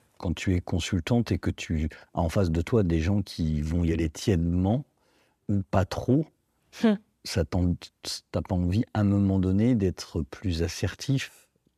quand tu es consultante et que tu as en face de toi des gens qui vont y aller tièdement ou pas trop, hmm. ça t'as pas envie à un moment donné d'être plus assertif,